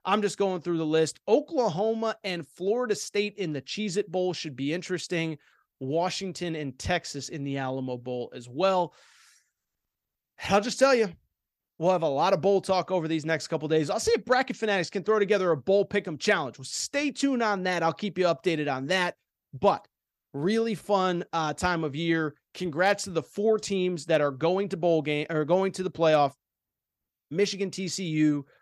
I'm just going through the list. Oklahoma and Florida State in the Cheez It Bowl should be interesting. Washington and Texas in the Alamo Bowl as well. I'll just tell you. We'll have a lot of bowl talk over these next couple of days. I'll see if bracket fanatics can throw together a bowl pick'em challenge. Well, stay tuned on that. I'll keep you updated on that. But really fun uh, time of year. Congrats to the four teams that are going to bowl game or going to the playoff: Michigan, TCU,